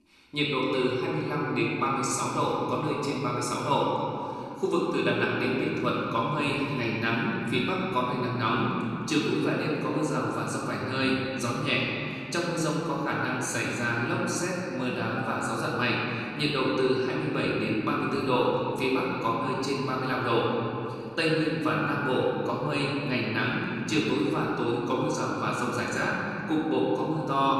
Nhiệt độ từ 25 đến 36 độ, có nơi trên 36 độ. Khu vực từ Đà Nẵng đến Bình Thuận có mây, ngày nắng, phía Bắc có nơi nắng nóng. Chiều tối và đêm có mưa rào và rông vài nơi, gió nhẹ. Trong mưa rông có khả năng xảy ra lốc xét, mưa đá và gió giật mạnh. Nhiệt độ từ 27 đến 34 độ, phía Bắc có nơi trên 35 độ. Tây Nguyên và Nam Bộ có mây, ngày nắng, chiều tối và tối có mưa rào và rông rải rác, cục bộ có mưa to,